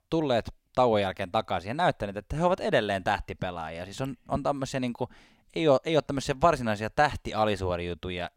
tulleet tauon jälkeen takaisin ja näyttäneet, että he ovat edelleen tähtipelaajia. Siis on, on tämmöisiä niin kuin ei ole, ei ole tämmöisiä varsinaisia tähti